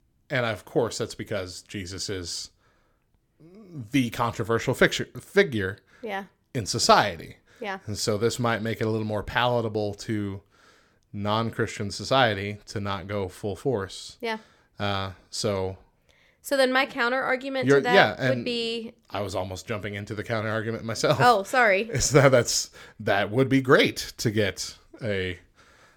uh, and of course that's because Jesus is the controversial fi- figure figure yeah. in society. Yeah. And so this might make it a little more palatable to non-Christian society to not go full force. Yeah. Uh, so. So then my counter argument to that yeah, and would be. I was almost jumping into the counter argument myself. Oh, sorry. so that's, that would be great to get a,